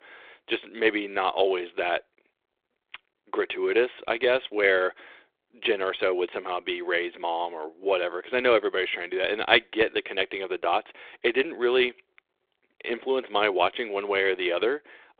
just maybe not always that. Gratuitous, I guess, where Jen or so would somehow be Ray's mom or whatever. Cause I know everybody's trying to do that. And I get the connecting of the dots. It didn't really influence my watching one way or the other.